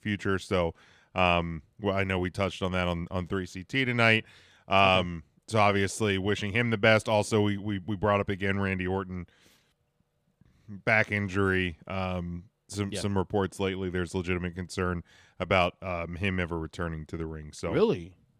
future. So um well I know we touched on that on on three C T tonight. Um so obviously wishing him the best. Also we we, we brought up again Randy Orton back injury, um some, yeah. some reports lately, there's legitimate concern about, um, him ever returning to the ring. So really,